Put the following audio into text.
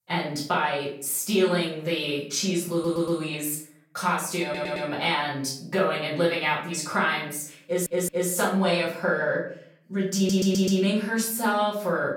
And by stealing the Cheese Louise costume and going and living out these crimes is some way of her. Redeeming herself or